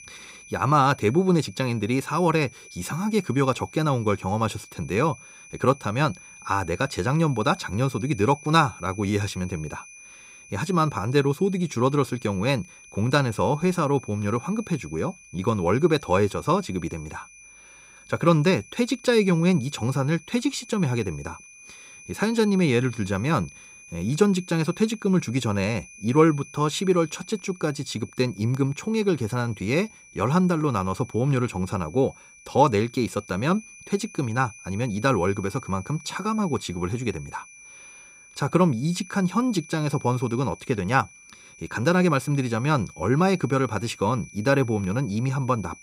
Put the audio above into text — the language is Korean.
아마 대부분의 직장인들이 4월에 이상하게 급여가 적게 나온 걸 경험하셨을 텐데요. 그렇다면, 아, 내가 재작년보다 작년 소득이 늘었구나 라고 이해하시면 됩니다. 하지만 반대로 소득이 줄어들었을 경우엔 공단에서 회사로 보험료를 환급해 주고요. 이건 월급에 더해져서 지급이 됩니다. 자, 그런데 퇴직자의 경우엔 이 정산을 퇴직 시점에 하게 됩니다. 사연자님의 예를 들자면, 예, 이전 직장에서 퇴직금을 주기 전에 1월부터 11월 첫째 주까지 지급된 임금 총액을 계산한 뒤에 11달로 나눠서 보험료를 정산하고 더낼게 있었다면 퇴직금이나 아니면 이달 월급에서 그만큼 차감하고 지급을 해주게 됩니다. 자, 그럼 이직한 현 직장에서 번 소득은 어떻게 되냐? 이 간단하게 말씀드리자면 얼마의 급여를 받으시건 이달의 보험료는 이미 한번